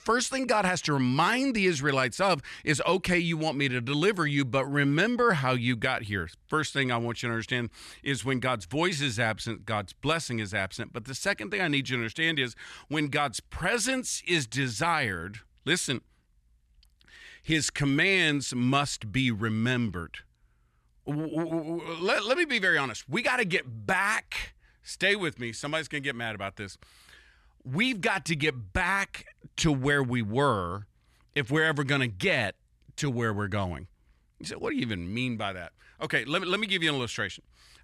first thing God has to remind the Israelites of is okay, you want me to deliver you, but remember how you got here. First thing I want you to understand is when God's voice is absent, God's blessing is absent. But the second thing I need you to understand is when God's presence is desired, listen, his commands must be remembered. Let, let me be very honest. We got to get back. Stay with me. Somebody's going to get mad about this. We've got to get back to where we were if we're ever going to get to where we're going. He said, What do you even mean by that? Okay, let, let me give you an illustration.